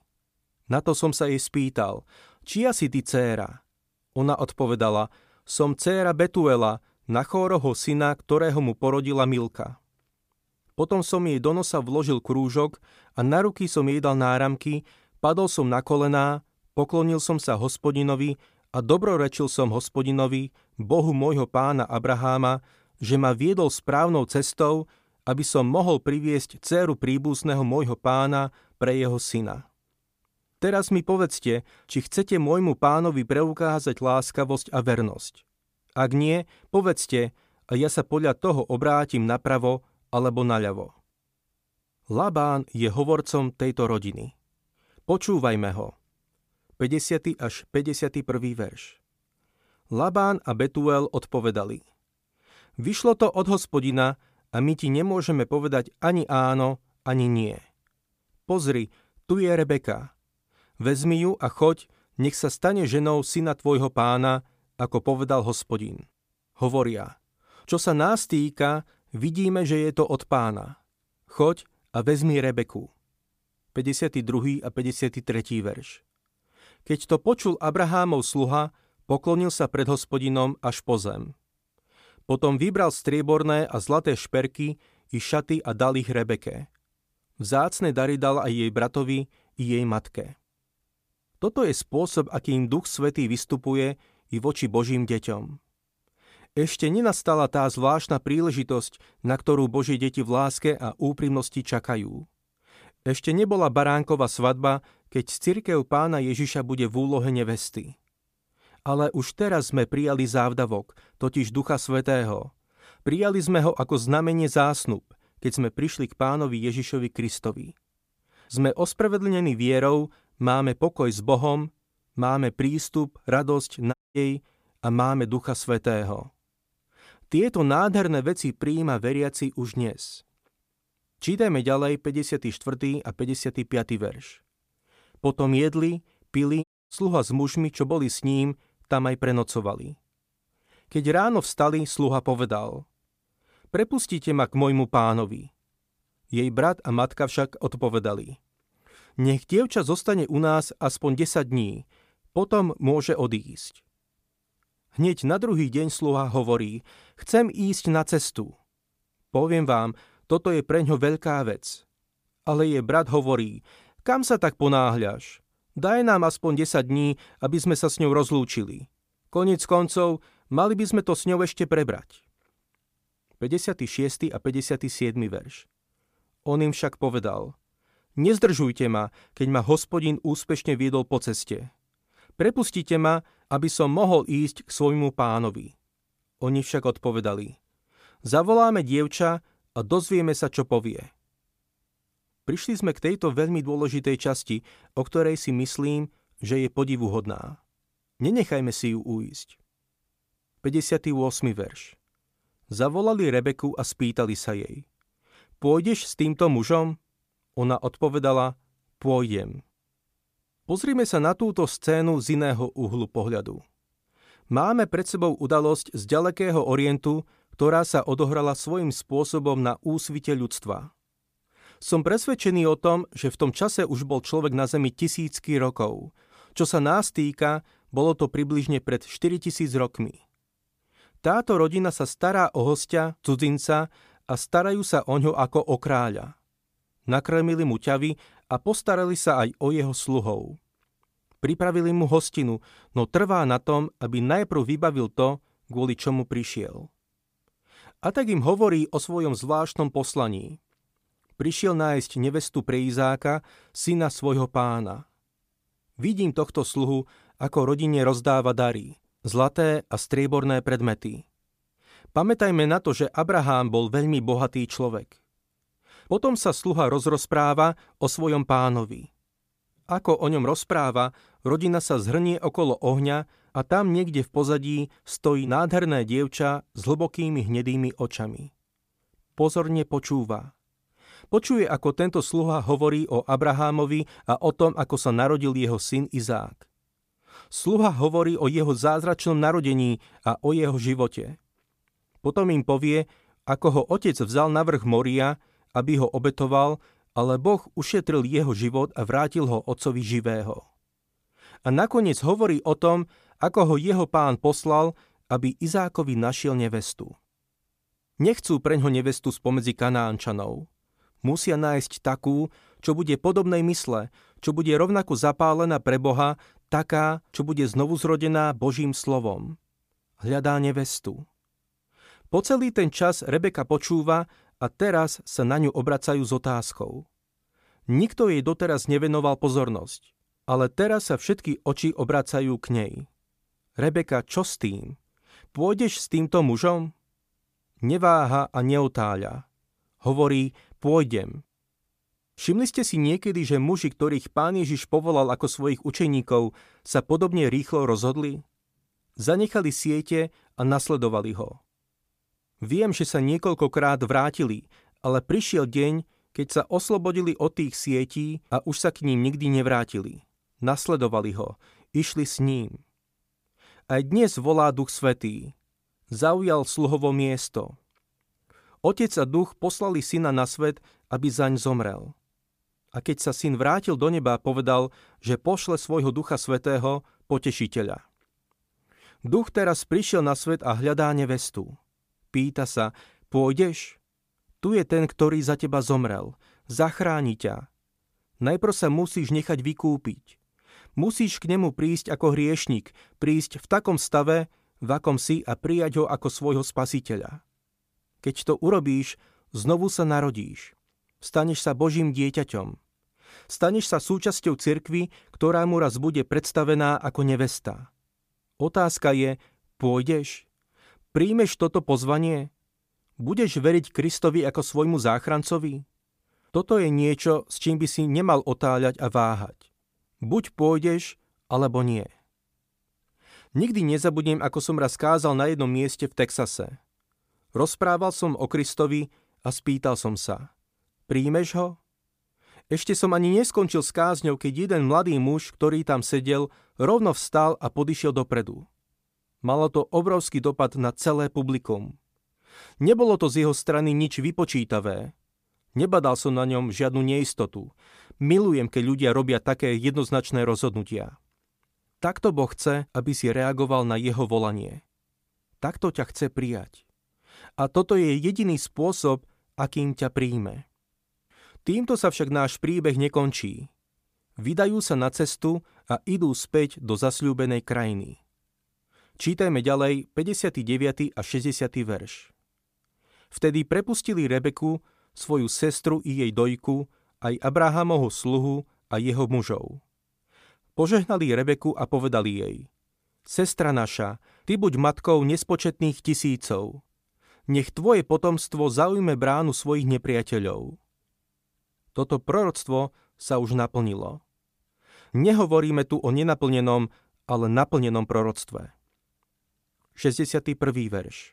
Na to som sa jej spýtal, či ja si ty céra? Ona odpovedala, som dcéra Betuela, na choroho syna, ktorého mu porodila Milka. Potom som jej do nosa vložil krúžok a na ruky som jej dal náramky, padol som na kolená, poklonil som sa hospodinovi a dobrorečil som hospodinovi, Bohu môjho pána Abraháma, že ma viedol správnou cestou, aby som mohol priviesť dceru príbuzného môjho pána pre jeho syna teraz mi povedzte, či chcete môjmu pánovi preukázať láskavosť a vernosť. Ak nie, povedzte, a ja sa podľa toho obrátim napravo alebo naľavo. Labán je hovorcom tejto rodiny. Počúvajme ho. 50. až 51. verš. Labán a Betuel odpovedali. Vyšlo to od hospodina a my ti nemôžeme povedať ani áno, ani nie. Pozri, tu je Rebeka, Vezmi ju a choď, nech sa stane ženou syna tvojho pána, ako povedal hospodin. Hovoria: Čo sa nás týka, vidíme, že je to od pána. Choď a vezmi Rebeku. 52. a 53. verš. Keď to počul Abrahámov sluha, poklonil sa pred hospodinom až po zem. Potom vybral strieborné a zlaté šperky i šaty a dal ich Rebeke. Vzácne dary dal aj jej bratovi i jej matke. Toto je spôsob, akým Duch Svetý vystupuje i voči Božím deťom. Ešte nenastala tá zvláštna príležitosť, na ktorú Boží deti v láske a úprimnosti čakajú. Ešte nebola baránková svadba, keď z církev pána Ježiša bude v úlohe nevesty. Ale už teraz sme prijali závdavok, totiž Ducha Svetého. Prijali sme ho ako znamenie zásnub, keď sme prišli k pánovi Ježišovi Kristovi. Sme ospravedlnení vierou, máme pokoj s Bohom, máme prístup, radosť, nádej a máme Ducha Svetého. Tieto nádherné veci príjima veriaci už dnes. Čítajme ďalej 54. a 55. verš. Potom jedli, pili sluha s mužmi, čo boli s ním, tam aj prenocovali. Keď ráno vstali, sluha povedal, prepustite ma k môjmu pánovi. Jej brat a matka však odpovedali, nech dievča zostane u nás aspoň 10 dní, potom môže odísť. Hneď na druhý deň sluha hovorí, chcem ísť na cestu. Poviem vám, toto je pre ňo veľká vec. Ale je brat hovorí, kam sa tak ponáhľaš? Daj nám aspoň 10 dní, aby sme sa s ňou rozlúčili. Koniec koncov, mali by sme to s ňou ešte prebrať. 56. a 57. verš On im však povedal, Nezdržujte ma, keď ma hospodin úspešne viedol po ceste. Prepustite ma, aby som mohol ísť k svojmu pánovi. Oni však odpovedali: Zavoláme dievča a dozvieme sa, čo povie. Prišli sme k tejto veľmi dôležitej časti, o ktorej si myslím, že je podivuhodná. Nenechajme si ju uísť. 58. verš. Zavolali Rebeku a spýtali sa jej: Pôjdeš s týmto mužom? Ona odpovedala, pôjdem. Pozrime sa na túto scénu z iného uhlu pohľadu. Máme pred sebou udalosť z ďalekého orientu, ktorá sa odohrala svojim spôsobom na úsvite ľudstva. Som presvedčený o tom, že v tom čase už bol človek na Zemi tisícky rokov. Čo sa nás týka, bolo to približne pred 4000 rokmi. Táto rodina sa stará o hostia, cudzinca a starajú sa o ňo ako o kráľa nakrmili mu ťavy a postarali sa aj o jeho sluhov. Pripravili mu hostinu, no trvá na tom, aby najprv vybavil to, kvôli čomu prišiel. A tak im hovorí o svojom zvláštnom poslaní. Prišiel nájsť nevestu pre Izáka, syna svojho pána. Vidím tohto sluhu, ako rodine rozdáva dary, zlaté a strieborné predmety. Pamätajme na to, že Abraham bol veľmi bohatý človek. Potom sa sluha rozrozpráva o svojom pánovi. Ako o ňom rozpráva, rodina sa zhrnie okolo ohňa a tam niekde v pozadí stojí nádherné dievča s hlbokými hnedými očami. Pozorne počúva. Počuje, ako tento sluha hovorí o Abrahámovi a o tom, ako sa narodil jeho syn Izák. Sluha hovorí o jeho zázračnom narodení a o jeho živote. Potom im povie, ako ho otec vzal na vrch Moria, aby ho obetoval, ale Boh ušetril jeho život a vrátil ho otcovi živého. A nakoniec hovorí o tom, ako ho jeho pán poslal, aby Izákovi našiel nevestu. Nechcú preňho ho nevestu spomedzi kanánčanov. Musia nájsť takú, čo bude podobnej mysle, čo bude rovnako zapálená pre Boha, taká, čo bude znovu zrodená Božím slovom. Hľadá nevestu. Po celý ten čas Rebeka počúva, a teraz sa na ňu obracajú s otázkou. Nikto jej doteraz nevenoval pozornosť, ale teraz sa všetky oči obracajú k nej. Rebeka, čo s tým? Pôjdeš s týmto mužom? Neváha a neotáľa. Hovorí, pôjdem. Všimli ste si niekedy, že muži, ktorých pán Ježiš povolal ako svojich učeníkov, sa podobne rýchlo rozhodli? Zanechali siete a nasledovali ho. Viem, že sa niekoľkokrát vrátili, ale prišiel deň, keď sa oslobodili od tých sietí a už sa k ním nikdy nevrátili. Nasledovali ho, išli s ním. Aj dnes volá Duch Svetý. Zaujal sluhovo miesto. Otec a duch poslali syna na svet, aby zaň zomrel. A keď sa syn vrátil do neba, povedal, že pošle svojho ducha svetého, potešiteľa. Duch teraz prišiel na svet a hľadá nevestu pýta sa, pôjdeš? Tu je ten, ktorý za teba zomrel. Zachráni ťa. Najprv sa musíš nechať vykúpiť. Musíš k nemu prísť ako hriešnik, prísť v takom stave, v akom si a prijať ho ako svojho spasiteľa. Keď to urobíš, znovu sa narodíš. Staneš sa Božím dieťaťom. Staneš sa súčasťou cirkvy, ktorá mu raz bude predstavená ako nevesta. Otázka je, pôjdeš? Príjmeš toto pozvanie? Budeš veriť Kristovi ako svojmu záchrancovi? Toto je niečo, s čím by si nemal otáľať a váhať. Buď pôjdeš, alebo nie. Nikdy nezabudnem, ako som raz kázal na jednom mieste v Texase. Rozprával som o Kristovi a spýtal som sa, príjmeš ho? Ešte som ani neskončil s kázňou, keď jeden mladý muž, ktorý tam sedel, rovno vstal a podišiel dopredu. Malo to obrovský dopad na celé publikum. Nebolo to z jeho strany nič vypočítavé, nebadal som na ňom žiadnu neistotu. Milujem, keď ľudia robia také jednoznačné rozhodnutia. Takto Boh chce, aby si reagoval na jeho volanie. Takto ťa chce prijať. A toto je jediný spôsob, akým ťa príjme. Týmto sa však náš príbeh nekončí. Vydajú sa na cestu a idú späť do zasľúbenej krajiny. Čítame ďalej 59. a 60. verš. Vtedy prepustili Rebeku, svoju sestru i jej dojku, aj Abrahámoho sluhu a jeho mužov. Požehnali Rebeku a povedali jej: Sestra naša, ty buď matkou nespočetných tisícov, nech tvoje potomstvo zaujme bránu svojich nepriateľov. Toto proroctvo sa už naplnilo. Nehovoríme tu o nenaplnenom, ale naplnenom proroctve. 61. verš.